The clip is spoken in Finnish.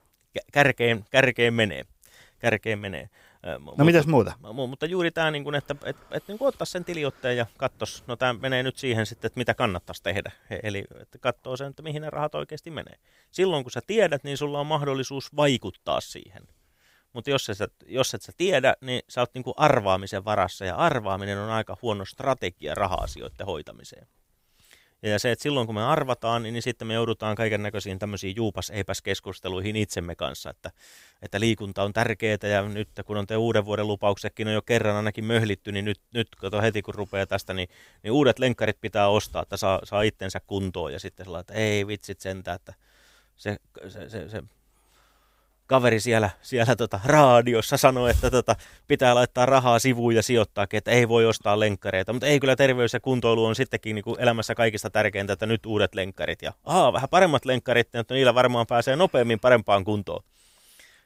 kärkeen, kärkeen menee. Kärkeen menee. M- no mutta, mitäs muuta? Mutta juuri tämä, että, että, että, että niin ottaa sen tilioitteen ja katsoisi. No tämä menee nyt siihen sitten, että mitä kannattaisi tehdä. Eli että sen, että mihin ne rahat oikeasti menee. Silloin kun sä tiedät, niin sulla on mahdollisuus vaikuttaa siihen. Mutta jos, jos et sä tiedä, niin sä oot niinku arvaamisen varassa, ja arvaaminen on aika huono strategia raha-asioiden hoitamiseen. Ja se, että silloin kun me arvataan, niin, niin sitten me joudutaan kaiken näköisiin tämmöisiin juupas-eipäs-keskusteluihin itsemme kanssa, että, että liikunta on tärkeää ja nyt kun on te uuden vuoden lupauksetkin on jo kerran ainakin möhlitty, niin nyt, kato, nyt, heti kun rupeaa tästä, niin, niin uudet lenkkarit pitää ostaa, että saa, saa itsensä kuntoon, ja sitten sellainen, että ei vitsit sentään, että se... se, se, se Kaveri siellä, siellä tota, radiossa sanoi, että tota, pitää laittaa rahaa sivuun ja sijoittaa, että ei voi ostaa lenkkareita. Mutta ei kyllä terveys ja kuntoilu on sittenkin niinku elämässä kaikista tärkeintä, että nyt uudet lenkkarit. Ja aha, vähän paremmat lenkkarit, että niillä varmaan pääsee nopeammin parempaan kuntoon.